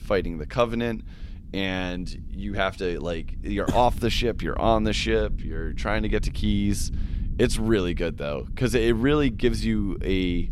fighting the covenant and you have to like you're off the ship, you're on the ship, you're trying to get to Keys. It's really good though cuz it really gives you a